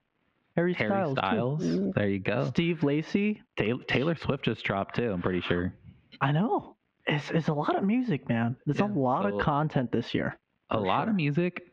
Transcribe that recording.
harry styles there you go steve lacy Ta- taylor swift just dropped too i'm pretty sure i know it's, it's a lot of music man there's yeah, a lot so of content this year a lot sure. of music